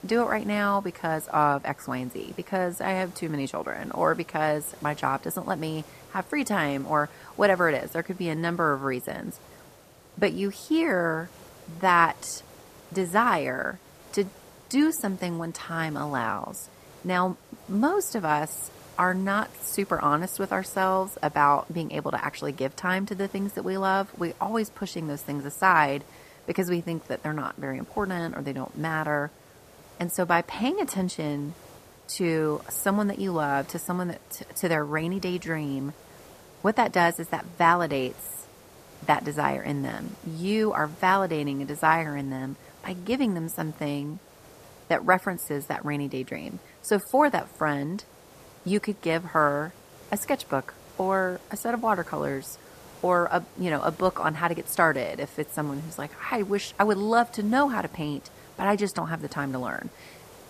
do it right now because of X, Y, and Z, because I have too many children, or because my job doesn't let me have free time, or whatever it is. There could be a number of reasons. But you hear that desire to do something when time allows. Now, most of us are not super honest with ourselves about being able to actually give time to the things that we love we always pushing those things aside because we think that they're not very important or they don't matter and so by paying attention to someone that you love to someone that to, to their rainy day dream what that does is that validates that desire in them you are validating a desire in them by giving them something that references that rainy day dream so for that friend you could give her a sketchbook or a set of watercolors or a you know a book on how to get started if it's someone who's like I wish I would love to know how to paint but I just don't have the time to learn